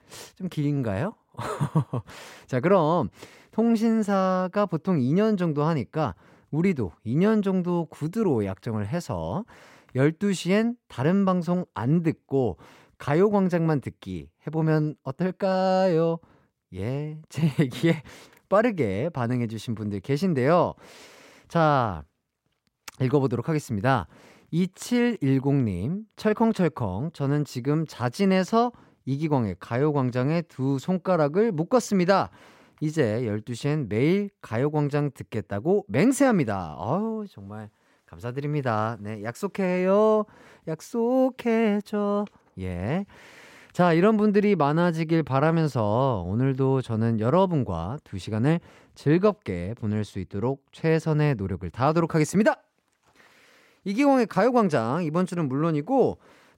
좀 길인가요? 자 그럼 통신사가 보통 2년 정도 하니까 우리도 2년 정도 구두로 약정을 해서 12시엔 다른 방송 안 듣고 가요광장만 듣기 해보면 어떨까요? 예제 얘기에. 빠르게 반응해주신 분들 계신데요. 자, 읽어보도록 하겠습니다. 2710님, 철컹철컹, 저는 지금 자진해서 이기광의 가요광장에 두 손가락을 묶었습니다. 이제 12시엔 매일 가요광장 듣겠다고 맹세합니다. 아우, 정말 감사드립니다. 네, 약속해요. 약속해줘 예. 자, 이런 분들이 많아지길 바라면서 오늘도 저는 여러분과 두 시간을 즐겁게 보낼 수 있도록 최선의 노력을 다하도록 하겠습니다! 이기광의 가요광장, 이번 주는 물론이고,